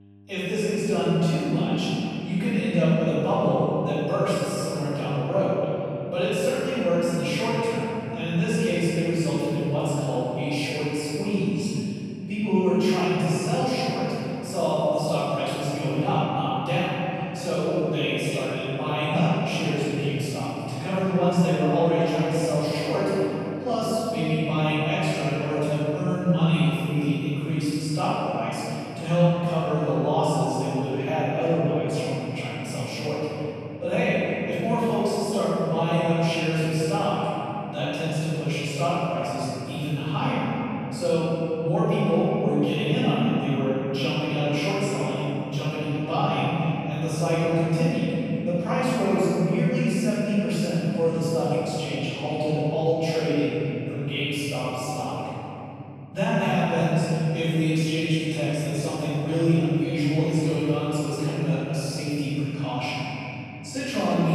If this gets done too much, you can end up with a bubble that bursts somewhere down the road. But it certainly works in the short term, and in this case, it resulted in what's called a short squeeze. People who are trying to sell short saw the stock price was going up, not down. So they started buying up shares of GameStop to cover the ones they were already trying to sell short. Plus, maybe buying extra in order to earn money through the increased stock price to help cover the losses they would have had otherwise from trying to sell short. But hey, if more folks start buying up shares of stock, that tends to push stock prices even higher. So, more people were getting in on it. They were jumping out of short selling and jumping into buying, and the cycle continued. The price rose nearly 70% before the stock exchange halted all trading for GameStop stock. That happens if the exchange detects that something really unusual is going on, so it's kind of a, a safety precaution. Citron